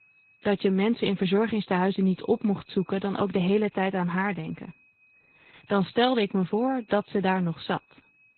dat je mensen in verzorgingstehuizen niet op mocht zoeken, dan ook de hele tijd aan haar denken. Dan stelde ik me voor dat ze daar nog zat.